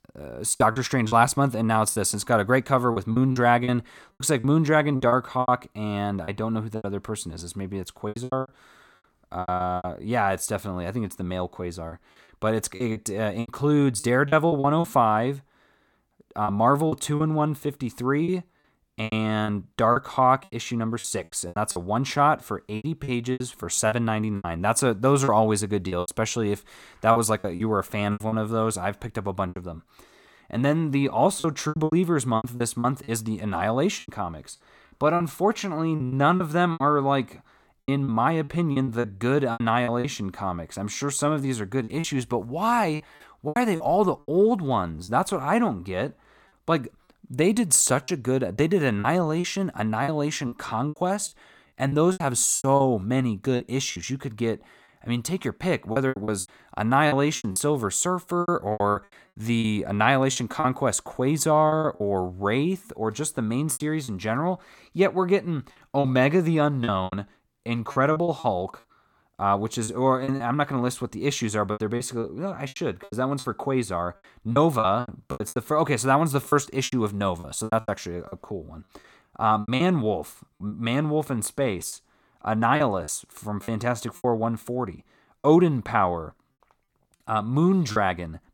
uh, Doctor Strange last month, and now it's this. It's got a great cover with Moon Dragon. Looks like Moon Dragon, Darkhawk, and I don't know who that other person is. Is maybe it's Quasar? Uh yeah, it's definitely I think it's the male Quasar. But it's it uh, includes Daredevil one oh five, uh, Marvel two and one fifty three, and Dark Hawk issue number six, and that's a one shot for eighty pages for seven ninety nine. That's a those are always a good deal, especially if that was like a you were a fan of one of those. I've picked up a bunch of them. And then the also True Believers Month this month is the Annihilation comics. But unfortunately none of them are like in my opinion, the good Annihilation comics. I'm sure some of these are good issues, but why why are they all the old ones? That's what I don't get. Like they did such a good they did Annihilation, Annihilation Conquest, and those have so many good issues. You could get I mean, take your pick whether it was Annihilation Silver Surfer or the Annihilation Conquest Quasar or Wraith or just the main series in general. Yet we're getting Omega the Unknown. Incredible Hulk, uh, which is, or and I'm not going to list what the issues are, but they're basically well, I should because that one's for Quasar Nova, but it's the first. Okay, so that one's the first issue of Nova, so that's actually a cool one. Uh, Man Wolf, Man in Space, Annihilus from Fantastic Four 140, Odin Power, uh, Moon Dragon,